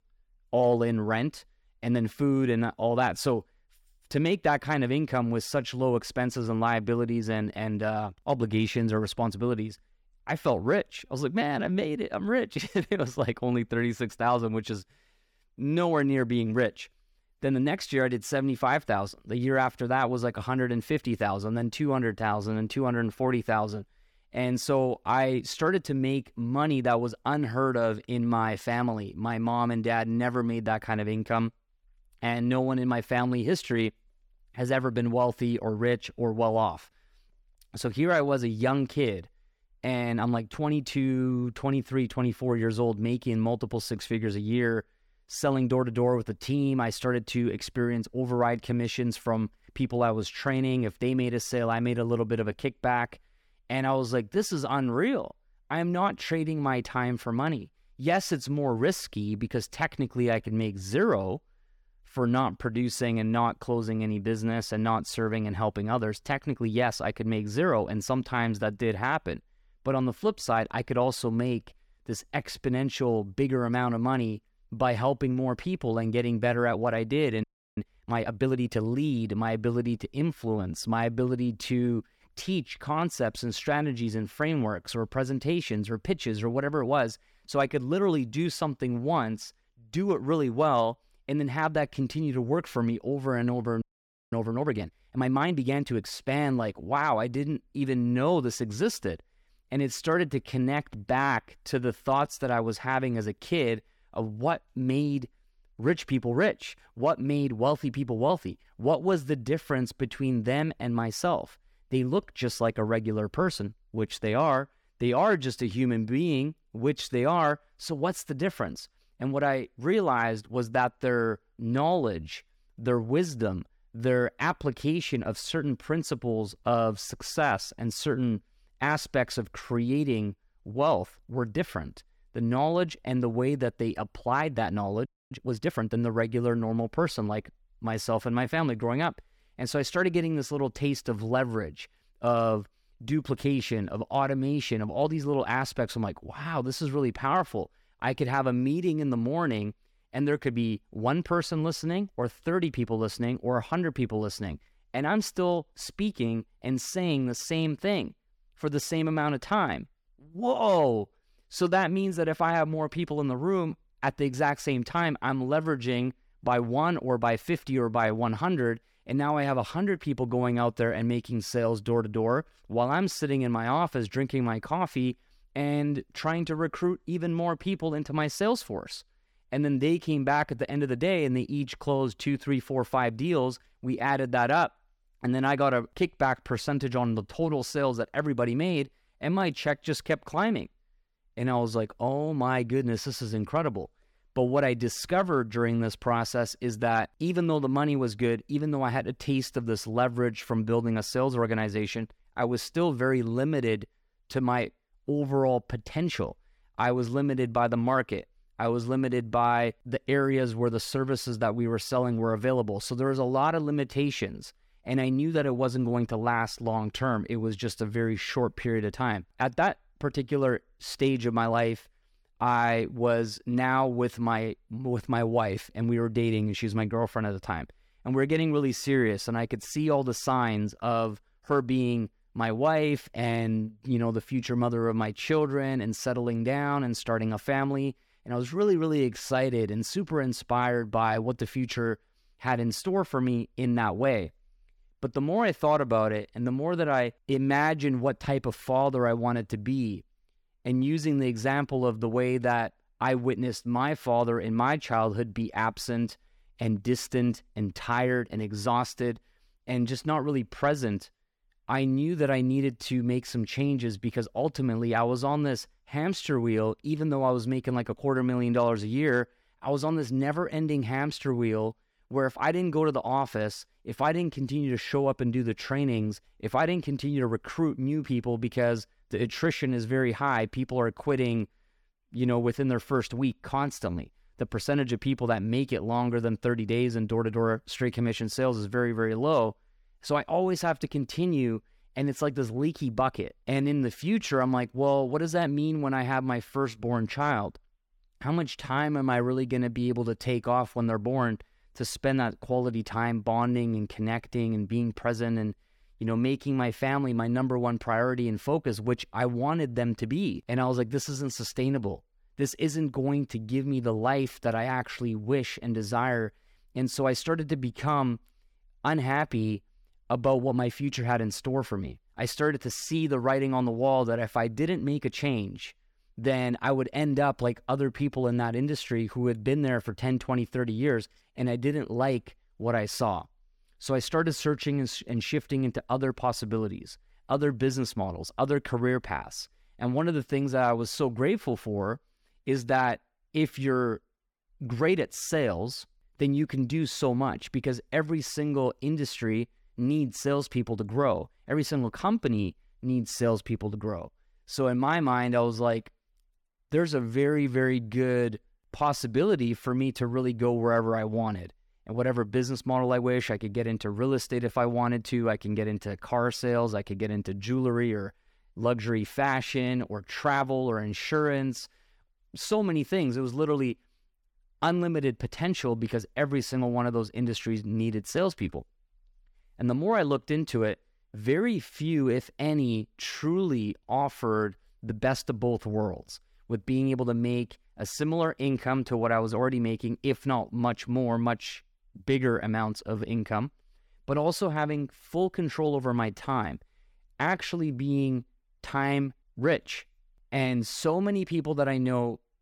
all in rent and then food and all that so to make that kind of income with such low expenses and liabilities and and uh, obligations or responsibilities, I felt rich. I was like, "Man, I made it. I'm rich." it was like only 36,000, which is nowhere near being rich. Then the next year I did 75,000. The year after that was like 150,000, then 200,000 and 240,000. And so I started to make money that was unheard of in my family. My mom and dad never made that kind of income. And no one in my family history has ever been wealthy or rich or well off. So here I was a young kid, and I'm like 22, 23, 24 years old, making multiple six figures a year, selling door to door with a team. I started to experience override commissions from people I was training. If they made a sale, I made a little bit of a kickback. And I was like, this is unreal. I'm not trading my time for money. Yes, it's more risky because technically I can make zero. For not producing and not closing any business and not serving and helping others, technically, yes, I could make zero. And sometimes that did happen. But on the flip side, I could also make this exponential, bigger amount of money by helping more people and getting better at what I did and my ability to lead, my ability to influence, my ability to teach concepts and strategies and frameworks or presentations or pitches or whatever it was. So I could literally do something once, do it really well. And then have that continue to work for me over and over and over and over again. And my mind began to expand like, wow, I didn't even know this existed. And it started to connect back to the thoughts that I was having as a kid of what made rich people rich? What made wealthy people wealthy? What was the difference between them and myself? They look just like a regular person, which they are, they are just a human being, which they are. So, what's the difference? And what I realized was that their knowledge, their wisdom, their application of certain principles of success and certain aspects of creating wealth were different. The knowledge and the way that they applied that knowledge was different than the regular, normal person like myself and my family growing up. And so I started getting this little taste of leverage, of duplication, of automation, of all these little aspects. I'm like, wow, this is really powerful. I could have a meeting in the morning and there could be one person listening, or 30 people listening, or 100 people listening. And I'm still speaking and saying the same thing for the same amount of time. Whoa. So that means that if I have more people in the room at the exact same time, I'm leveraging by one, or by 50 or by 100. And now I have 100 people going out there and making sales door to door while I'm sitting in my office drinking my coffee. And trying to recruit even more people into my sales force. And then they came back at the end of the day and they each closed two, three, four, five deals. We added that up. And then I got a kickback percentage on the total sales that everybody made. And my check just kept climbing. And I was like, oh my goodness, this is incredible. But what I discovered during this process is that even though the money was good, even though I had a taste of this leverage from building a sales organization, I was still very limited to my overall potential. I was limited by the market. I was limited by the areas where the services that we were selling were available. So there was a lot of limitations. And I knew that it wasn't going to last long term. It was just a very short period of time. At that particular stage of my life, I was now with my with my wife and we were dating and she was my girlfriend at the time. And we're getting really serious and I could see all the signs of her being my wife, and you know, the future mother of my children, and settling down and starting a family. And I was really, really excited and super inspired by what the future had in store for me in that way. But the more I thought about it, and the more that I imagined what type of father I wanted to be, and using the example of the way that I witnessed my father in my childhood be absent, and distant, and tired, and exhausted, and just not really present i knew that i needed to make some changes because ultimately i was on this hamster wheel even though i was making like a quarter million dollars a year i was on this never ending hamster wheel where if i didn't go to the office if i didn't continue to show up and do the trainings if i didn't continue to recruit new people because the attrition is very high people are quitting you know within their first week constantly the percentage of people that make it longer than 30 days in door to door straight commission sales is very very low so I always have to continue and it's like this leaky bucket. And in the future, I'm like, well, what does that mean when I have my firstborn child? How much time am I really gonna be able to take off when they're born to spend that quality time bonding and connecting and being present and, you know, making my family my number one priority and focus, which I wanted them to be. And I was like, this isn't sustainable. This isn't going to give me the life that I actually wish and desire. And so I started to become unhappy. About what my future had in store for me. I started to see the writing on the wall that if I didn't make a change, then I would end up like other people in that industry who had been there for 10, 20, 30 years, and I didn't like what I saw. So I started searching and, sh- and shifting into other possibilities, other business models, other career paths. And one of the things that I was so grateful for is that if you're great at sales, then you can do so much because every single industry. Need salespeople to grow. Every single company needs salespeople to grow. So, in my mind, I was like, there's a very, very good possibility for me to really go wherever I wanted. And whatever business model I wish, I could get into real estate if I wanted to. I can get into car sales. I could get into jewelry or luxury fashion or travel or insurance. So many things. It was literally unlimited potential because every single one of those industries needed salespeople. And the more I looked into it, very few, if any, truly offered the best of both worlds with being able to make a similar income to what I was already making, if not much more, much bigger amounts of income, but also having full control over my time, actually being time rich. And so many people that I know,